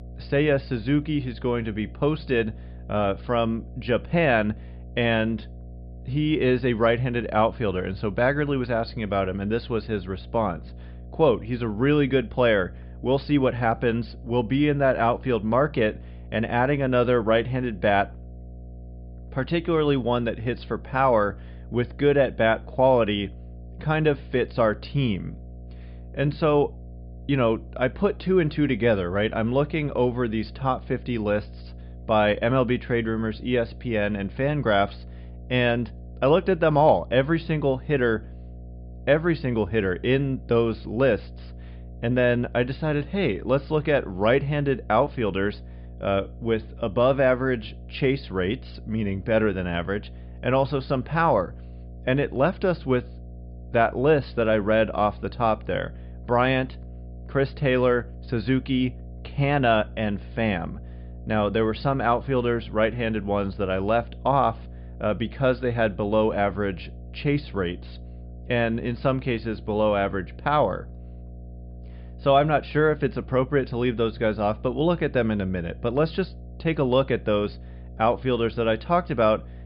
Seiya Suzuki, who's going to be posted uh, from Japan. And he is a right-handed outfielder and so baggerly was asking about him and this was his response quote he's a really good player we'll see what happens we'll be in that outfield market and adding another right-handed bat particularly one that hits for power with good at bat quality kind of fits our team and so you know i put two and two together right i'm looking over these top 50 lists by mlb trade rumors espn and fan graphs and I looked at them all, every single hitter, every single hitter in those lists, and then I decided, hey, let's look at right-handed outfielders uh, with above-average chase rates, meaning better than average, and also some power. And it left us with that list that I read off the top there: Bryant, Chris Taylor, Suzuki, Kanna, and Fam. Now there were some outfielders, right-handed ones, that I left off. Uh, because they had below average chase rates and in some cases below average power. So I'm not sure if it's appropriate to leave those guys off, but we'll look at them in a minute. But let's just take a look at those outfielders that I talked about